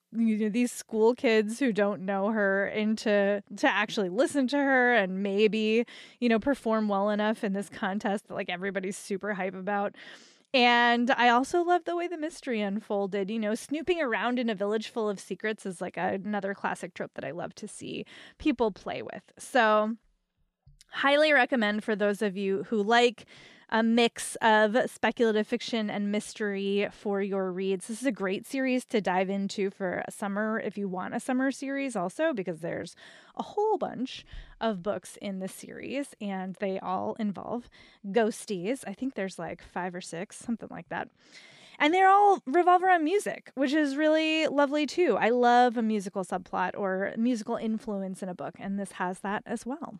you know, these school kids who don't know her into to actually listen to her and maybe you know perform well enough in this contest that like everybody's super hype about. And I also love the way the mystery unfolded. You know, snooping around in a village full of secrets is like a, another classic trope that I love to see people play with. So, highly recommend for those of you who like a mix of speculative fiction and mystery for your reads this is a great series to dive into for a summer if you want a summer series also because there's a whole bunch of books in this series and they all involve ghosties i think there's like five or six something like that and they're all revolve around music, which is really lovely too. I love a musical subplot or musical influence in a book, and this has that as well.